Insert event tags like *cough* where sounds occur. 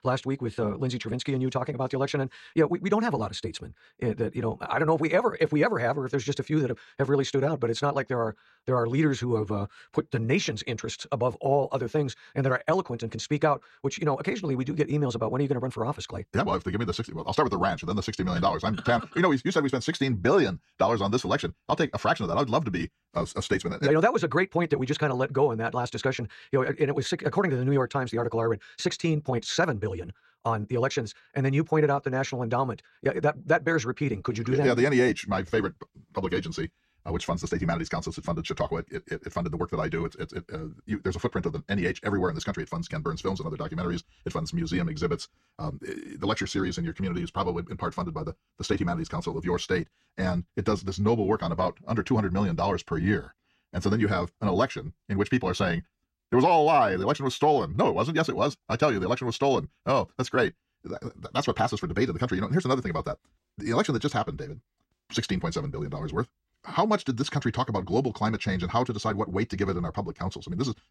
last week with uh, lindsay trevinsky and you talking about the election. and, you know, we, we don't have a lot of statesmen that you know i don't know if we ever if we ever have or if there's just a few that have, have really stood out but it's not like there are there are leaders who have uh, put the nation's interests above all other things and that are eloquent and can speak out which you know occasionally we do get emails about when are you going to run for office clay yeah well if they give me the 60 well i'll start with the ranch and then the 60 million dollars i'm tan- *laughs* you know we, you said we spent 16 billion dollars on this election I'll take a fraction of that. I would love to be a, a statesman. It, yeah, you know that was a great point that we just kind of let go in that last discussion. You know, and it was six, according to the New York Times, the article I read sixteen point seven billion on the elections, and then you pointed out the national endowment. Yeah, that that bears repeating. Could you do that? Yeah, the NEH, my favorite public agency. Which funds the State Humanities Council? It funded Chautauqua. It, it, it funded the work that I do. It, it, it, uh, you, there's a footprint of the NEH everywhere in this country. It funds Ken Burns films and other documentaries, it funds museum exhibits. Um, it, the lecture series in your community is probably in part funded by the, the State Humanities Council of your state. And it does this noble work on about under $200 million per year. And so then you have an election in which people are saying it was all a lie, the election was stolen. No, it wasn't. Yes, it was. I tell you, the election was stolen. Oh, that's great. That, that, that's what passes for debate in the country. You know, and here's another thing about that. The election that just happened, David, 16.7 billion dollars worth. How much did this country talk about global climate change and how to decide what weight to give it in our public councils? I mean this is